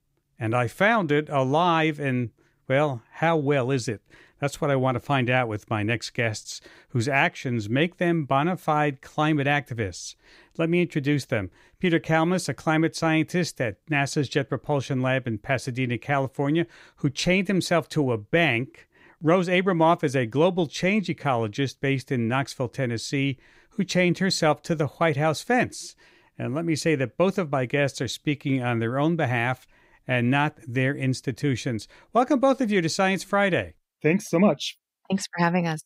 And I found it alive and well, how well is it? That's what I want to find out with my next guests, whose actions make them bona fide climate activists. Let me introduce them Peter Kalmus, a climate scientist at NASA's Jet Propulsion Lab in Pasadena, California, who chained himself to a bank. Rose Abramoff is a global change ecologist based in Knoxville, Tennessee, who chained herself to the White House fence. And let me say that both of my guests are speaking on their own behalf and not their institutions welcome both of you to science friday thanks so much thanks for having us